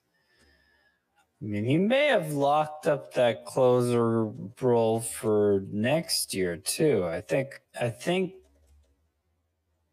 I mean, he may have locked up that closer role for next year too. I think, I think